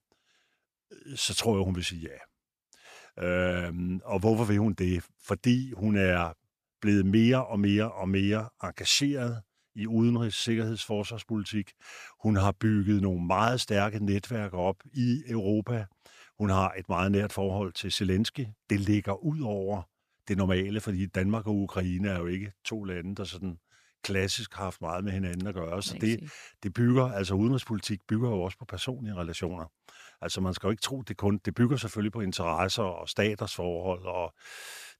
så tror jeg, hun vil sige ja. Uh, og hvorfor vil hun det? Fordi hun er blevet mere og mere og mere engageret i udenrigs udenrigssikkerhedsforsvarspolitik. Hun har bygget nogle meget stærke netværk op i Europa. Hun har et meget nært forhold til Selensky. Det ligger ud over det normale, fordi Danmark og Ukraine er jo ikke to lande, der sådan klassisk haft meget med hinanden at gøre. Så det, det bygger, altså udenrigspolitik bygger jo også på personlige relationer. Altså man skal jo ikke tro, det kun det bygger selvfølgelig på interesser og staters forhold og